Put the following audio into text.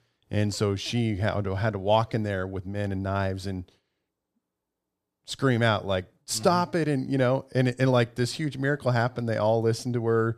and so she had to, had to walk in there with men and knives and scream out like stop mm-hmm. it and you know and, and like this huge miracle happened they all listened to her